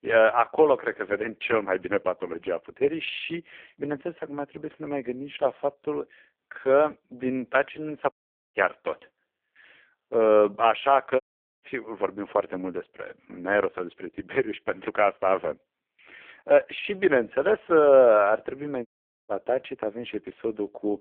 acolo cred că vedem cel mai bine patologia puterii și bineînțeles acum mai trebuie să ne mai gândim și la faptul că din taci nu s-a chiar tot. Așa că vorbim foarte mult despre Nero sau despre Tiberiu și pentru că asta avem. Și bineînțeles ar trebui menționat la Tacit avem și episodul cu